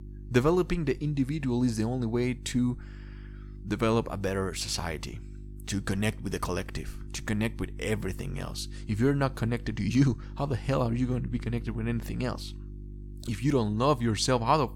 Developing the individual is the only way to develop a better society. To connect with the collective. To connect with everything else. If you're not connected to you, how the hell are you going to be connected with anything else? If you don't love yourself, how the